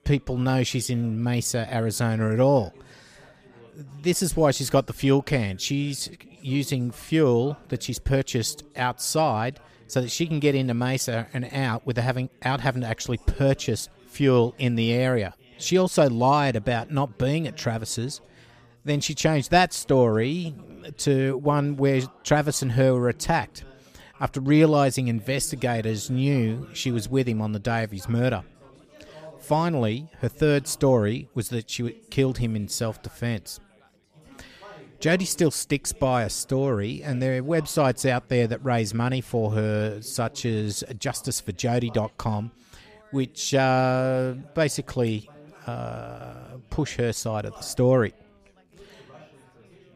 people know she's in Mesa, Arizona at all. This is why she's got the fuel can. She's using fuel that she's purchased outside so that she can get into Mesa and out without having, out having to actually purchase fuel in the area. She also lied about not being at Travis's. Then she changed that story to one where Travis and her were attacked. After realizing investigators knew she was with him on the day of his murder. Finally, her third story was that she killed him in self defense. Jodie still sticks by a story, and there are websites out there that raise money for her, such as JusticeForJody.com, which uh, basically uh, push her side of the story.